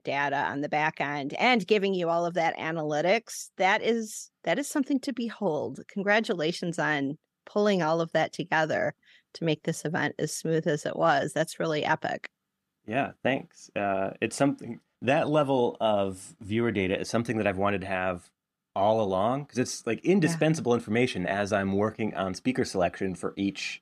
data on the back end and giving you all of that analytics that is that is something to behold congratulations on pulling all of that together to make this event as smooth as it was that's really epic yeah thanks uh, it's something that level of viewer data is something that i've wanted to have all along because it's like indispensable yeah. information as i'm working on speaker selection for each